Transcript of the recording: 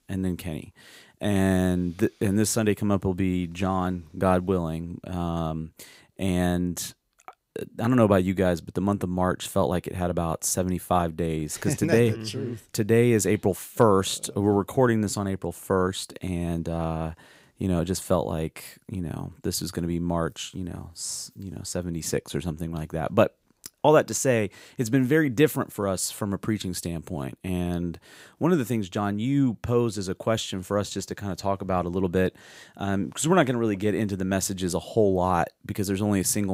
and then Kenny. And th- and this Sunday come up will be John God willing um and i don't know about you guys but the month of march felt like it had about 75 days because today the truth. today is april 1st we're recording this on april 1st and uh you know it just felt like you know this is going to be march you know you know 76 or something like that but all that to say, it's been very different for us from a preaching standpoint. And one of the things, John, you posed as a question for us just to kind of talk about a little bit, because um, we're not going to really get into the messages a whole lot because there's only a